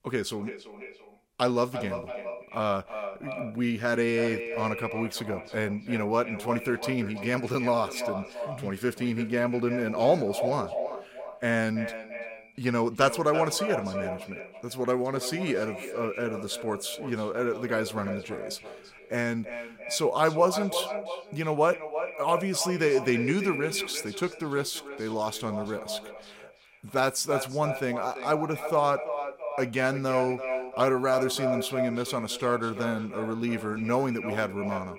okay, so I love the gamble. Uh we had AA on a couple of weeks ago. And you know what? In twenty thirteen he gambled and lost. And twenty fifteen he gambled and, and almost won. And you know, that's what I want to see out of my management. That's what I want to see out of uh, out of the sports, you know, out of the guys running the Jays. And so I wasn't you know what? Obviously they, they knew the risks, they took the risk, they lost on the risk that's that's one thing I, I would have thought again though i'd have rather seen them swing and miss on a starter than a reliever knowing that we had romana